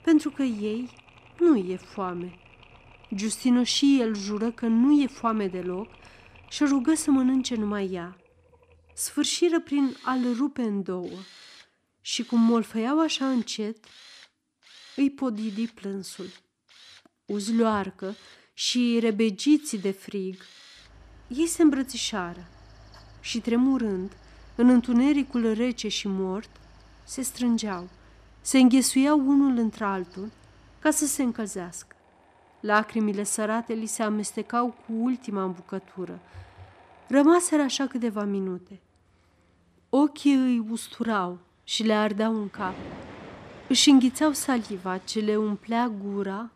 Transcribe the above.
pentru că ei nu e foame. Justino și el jură că nu e foame deloc și rugă să mănânce numai ea. Sfârșiră prin al l rupe în două și cum molfăiau așa încet, îi podidi plânsul. Uzloarcă și rebegiții de frig, ei se îmbrățișară și tremurând, în întunericul rece și mort, se strângeau, se înghesuiau unul între altul ca să se încălzească. Lacrimile sărate li se amestecau cu ultima bucătură. Rămaseră așa câteva minute. Ochii îi usturau și le ardeau în cap. Își înghițeau saliva ce le umplea gura